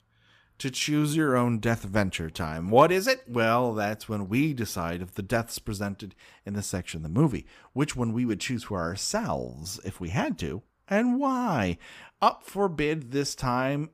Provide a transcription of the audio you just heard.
to choose your own death venture time. What is it? Well, that's when we decide if the deaths presented in the section of the movie, which one we would choose for ourselves if we had to, and why. Up for bid this time,